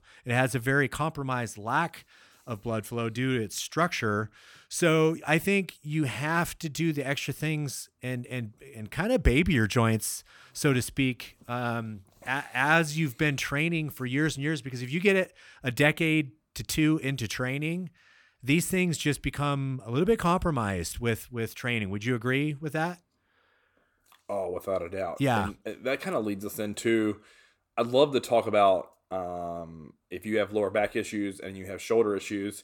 It has a very compromised lack of blood flow due to its structure. So I think you have to do the extra things and and and kind of baby your joints, so to speak, um, a, as you've been training for years and years. Because if you get it a decade to two into training, these things just become a little bit compromised with with training. Would you agree with that? Oh, without a doubt. Yeah. And that kind of leads us into I'd love to talk about um if you have lower back issues and you have shoulder issues,